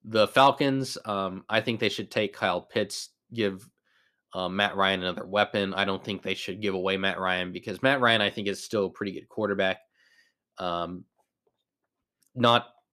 the Falcons, um, I think they should take Kyle Pitts, give, um, uh, Matt Ryan, another weapon. I don't think they should give away Matt Ryan because Matt Ryan, I think is still a pretty good quarterback. Um, not,